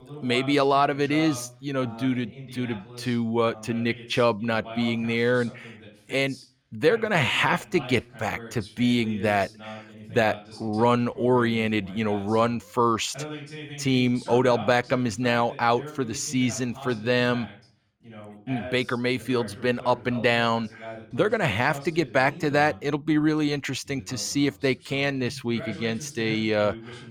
maybe a lot of it is, you know, due to due to to uh, to Nick Chubb not being there, and and they're gonna have to get back to being that that run oriented, you know, run first team. Odell Beckham is now out for the season for them. Baker Mayfield's been up and down. They're going to have to get back to that. It'll be really interesting to see if they can this week against a uh,